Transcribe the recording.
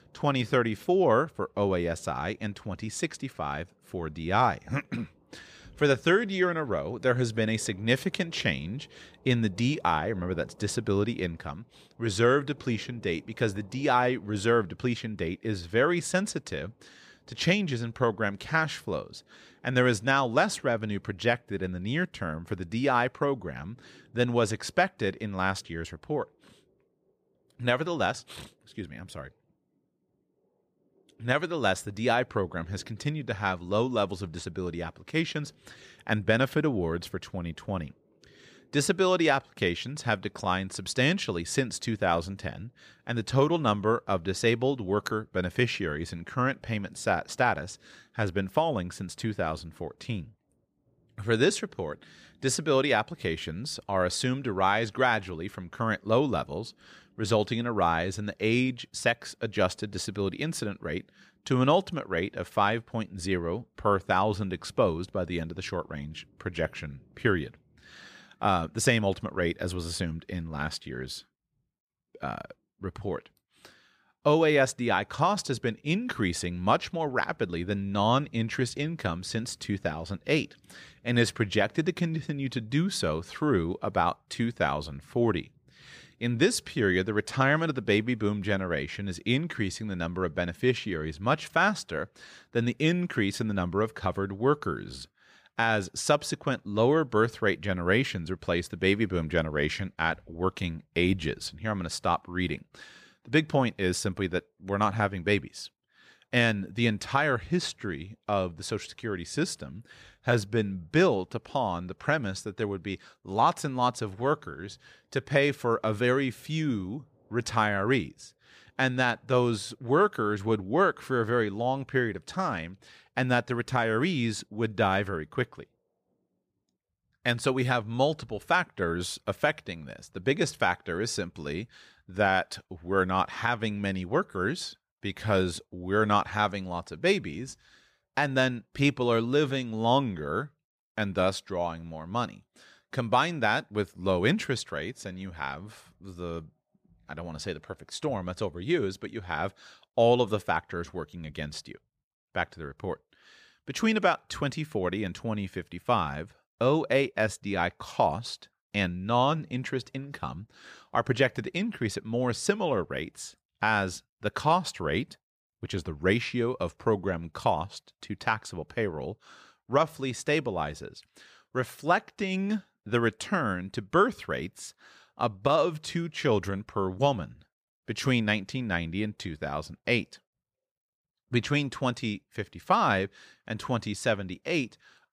2034 for OASI, and 2065 for DI. for the third year in a row, there has been a significant change in the DI, remember that's disability income, reserve depletion date because the DI reserve depletion date is very sensitive to changes in program cash flows and there is now less revenue projected in the near term for the DI program than was expected in last year's report nevertheless excuse me i'm sorry nevertheless the DI program has continued to have low levels of disability applications and benefit awards for 2020 Disability applications have declined substantially since 2010, and the total number of disabled worker beneficiaries in current payment status has been falling since 2014. For this report, disability applications are assumed to rise gradually from current low levels, resulting in a rise in the age sex adjusted disability incident rate to an ultimate rate of 5.0 per thousand exposed by the end of the short range projection period. Uh, the same ultimate rate as was assumed in last year's uh, report. OASDI cost has been increasing much more rapidly than non interest income since 2008 and is projected to continue to do so through about 2040. In this period, the retirement of the baby boom generation is increasing the number of beneficiaries much faster than the increase in the number of covered workers. As subsequent lower birth rate generations replace the baby boom generation at working ages. And here I'm going to stop reading. The big point is simply that we're not having babies. And the entire history of the social security system has been built upon the premise that there would be lots and lots of workers to pay for a very few retirees. And that those workers would work for a very long period of time, and that the retirees would die very quickly. And so we have multiple factors affecting this. The biggest factor is simply that we're not having many workers because we're not having lots of babies. And then people are living longer and thus drawing more money. Combine that with low interest rates, and you have the I don't want to say the perfect storm, that's overused, but you have all of the factors working against you. Back to the report. Between about 2040 and 2055, OASDI cost and non interest income are projected to increase at more similar rates as the cost rate, which is the ratio of program cost to taxable payroll, roughly stabilizes, reflecting the return to birth rates above two children per woman between 1990 and 2008. Between 2055 and 2078,